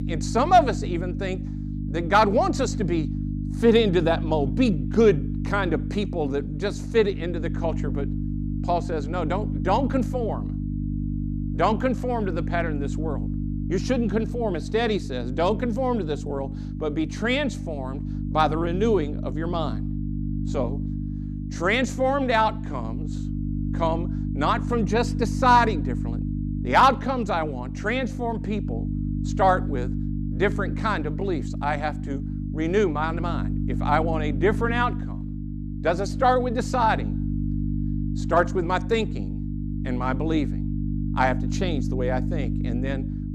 and some of us even think that God wants us to be fit into that mold, be good kind of people that just fit into the culture. But Paul says, no, don't, don't conform. Don't conform to the pattern of this world. You shouldn't conform. Instead, he says, don't conform to this world, but be transformed by the renewing of your mind. So, transformed outcomes come not from just deciding differently. The outcomes I want transformed people start with different kind of beliefs. I have to renew my mind if I want a different outcome. Doesn't start with deciding. It Starts with my thinking and my believing. I have to change the way I think. And then,